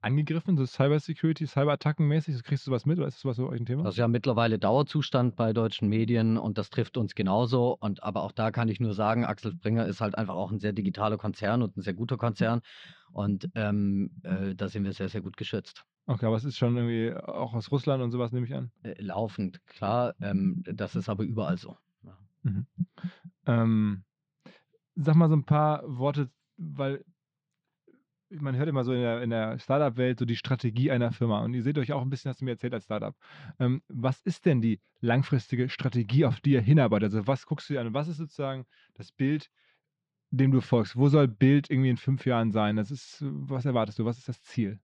angegriffen, so Cybersecurity, Cyberattackenmäßig? Kriegst du was mit oder ist das was für euch ein Thema? Das ist ja mittlerweile Dauerzustand bei deutschen Medien und das trifft uns genauso. Und aber auch da kann ich nur sagen, Axel Springer ist halt einfach auch ein sehr digitaler Konzern und ein sehr guter Konzern. Und ähm, äh, da sind wir sehr, sehr gut geschützt. Okay, aber es ist schon irgendwie auch aus Russland und sowas, nehme ich an. Äh, laufend, klar. Ähm, das ist aber überall so. Ja. Mhm. Ähm, sag mal so ein paar Worte, weil. Man hört immer so in der, in der, Startup-Welt so die Strategie einer Firma. Und ihr seht euch auch ein bisschen, hast du mir erzählt als Startup. Ähm, was ist denn die langfristige Strategie, auf die ihr hinarbeitet? Also was guckst du dir an? Was ist sozusagen das Bild, dem du folgst? Wo soll Bild irgendwie in fünf Jahren sein? Das ist, was erwartest du? Was ist das Ziel?